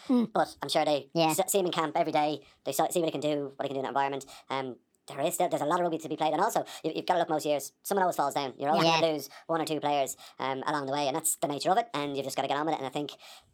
mm. but I'm sure they yeah. see him in camp every day. They see what he can do, what he can do in that environment. Um, there is still there's a lot of rugby to be played, and also you, you've got to look most years. Someone always falls down. You're always yeah. going to lose one or two players um, along the way. And that's the nature of it. And you've just got to get on with it. And I think